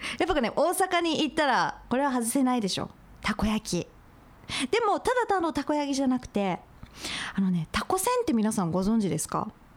やっぱね大阪に行ったらこれは外せないでしょたこ焼きでもただただのたこ焼きじゃなくてあのねたこせんって皆さんご存知ですか